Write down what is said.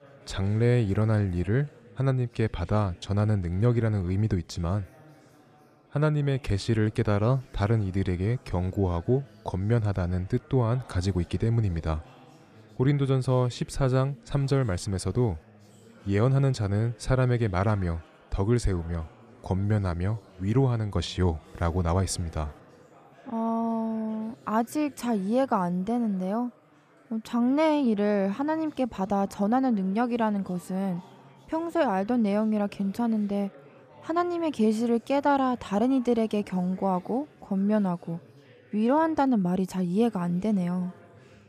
장래에 일어날 일을 하나님께 받아 전하는 능력이라는 의미도 있지만, 하나님의 계시를 깨달아 다른 이들에게 경고하고 권면하다는 뜻 또한 가지고 있기 때문입니다. 고린도전서 14장 3절 말씀에서도, 예언하는 자는 사람에게 말하며, 덕을 세우며, 권면하며, 위로하는 것이요. 라고 나와 있습니다. 어, 아직 잘 이해가 안 되는데요. 장래의 일을 하나님께 받아 전하는 능력이라는 것은 평소에 알던 내용이라 괜찮은데 하나님의 계시를 깨달아 다른 이들에게 경고하고 권면하고 위로한다는 말이 잘 이해가 안 되네요.